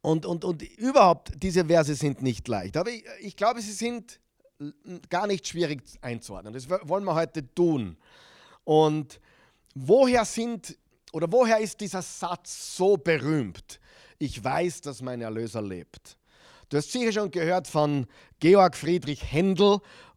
Und, und, und überhaupt, diese Verse sind nicht leicht. Aber ich, ich glaube, sie sind gar nicht schwierig einzuordnen. Das wollen wir heute tun. Und woher sind oder woher ist dieser Satz so berühmt? Ich weiß, dass mein Erlöser lebt. Du hast sicher schon gehört von Georg Friedrich Händel